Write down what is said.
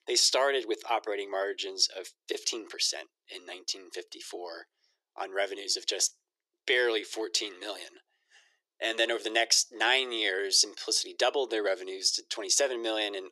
they started with operating margins of 15% in 1954 on revenues of just barely 14 million. And then over the next nine years, Simplicity doubled their revenues to 27 million and